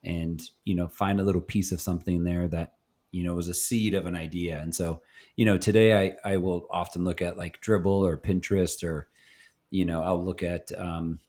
and you know find a little piece of something there that you know was a seed of an idea. And so you know today I I will often look at like Dribble or Pinterest or you know I'll look at um,